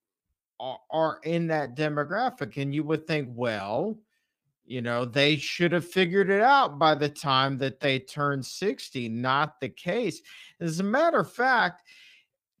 Are in that demographic. And you would think, well, you know, they should have figured it out by the time that they turned 60. Not the case. As a matter of fact,